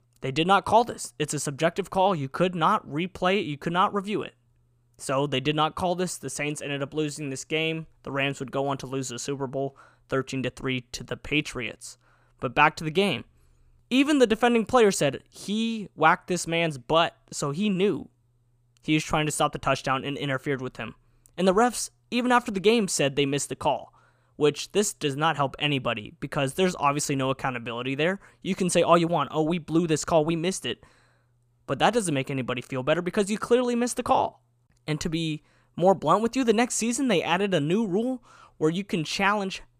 They did not call this. It's a subjective call. You could not replay it, you could not review it so they did not call this the Saints ended up losing this game the Rams would go on to lose the Super Bowl 13 to 3 to the Patriots but back to the game even the defending player said he whacked this man's butt so he knew he was trying to stop the touchdown and interfered with him and the refs even after the game said they missed the call which this does not help anybody because there's obviously no accountability there you can say all you want oh we blew this call we missed it but that doesn't make anybody feel better because you clearly missed the call and to be more blunt with you, the next season they added a new rule where you can challenge